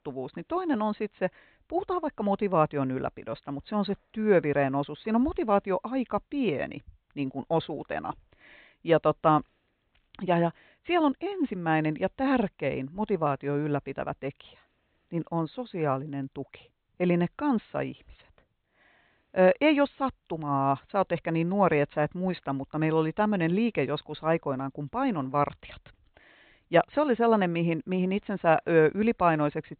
niin toinen on sitten se, puhutaan vaikka motivaation ylläpidosta, mutta se on se työvireen osuus. Siinä on motivaatio aika pieni niin kuin osuutena. Ja, tota, ja, ja siellä on ensimmäinen ja tärkein motivaatio ylläpitävä tekijä, niin on sosiaalinen tuki, eli ne kanssaihmiset. Ei jos sattumaa, sä oot ehkä niin nuori, että sä et muista, mutta meillä oli tämmöinen liike joskus aikoinaan kuin painonvartijat. Ja se oli sellainen, mihin, mihin itsensä ylipainoiseksi